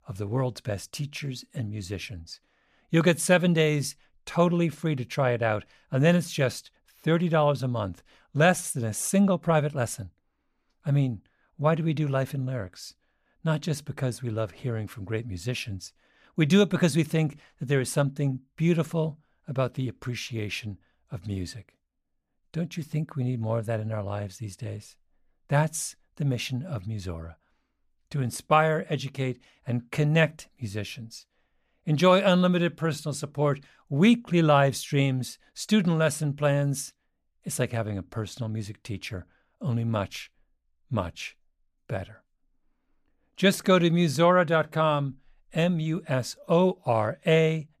of the world's best teachers and musicians. You'll get seven days totally free to try it out, and then it's just $30 a month, less than a single private lesson. I mean, why do we do life in lyrics? Not just because we love hearing from great musicians. We do it because we think that there is something beautiful about the appreciation of music. Don't you think we need more of that in our lives these days? That's the mission of Musora to inspire, educate, and connect musicians. Enjoy unlimited personal support, weekly live streams, student lesson plans. It's like having a personal music teacher, only much, much better. Just go to Muzora.com, musora.com, M U S O R